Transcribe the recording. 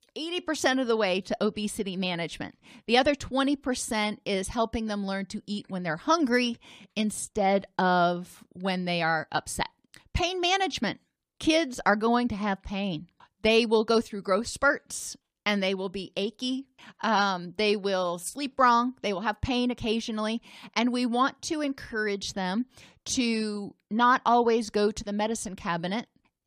80% of the way to obesity management. The other 20% is helping them learn to eat when they're hungry instead of when they are upset. Pain management kids are going to have pain. They will go through growth spurts and they will be achy. Um, they will sleep wrong. They will have pain occasionally. And we want to encourage them to not always go to the medicine cabinet